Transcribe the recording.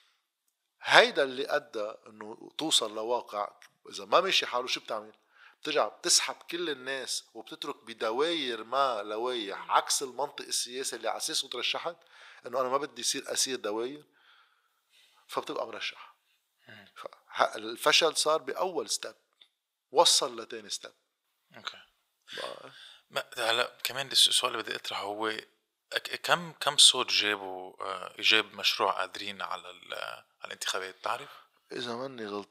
هيدا اللي ادى انه توصل لواقع اذا ما مشي حاله شو بتعمل؟ بترجع تسحب كل الناس وبتترك بدواير ما لوايح عكس المنطق السياسي اللي على اساسه ترشحت انه انا ما بدي يصير اسير دواير فبتبقى مرشح. الفشل صار باول ستيب وصل لتاني ستيب. اوكي هلا كمان السؤال اللي بدي اطرحه هو كم كم صوت جابوا جاب مشروع قادرين على على الانتخابات تعرف اذا ماني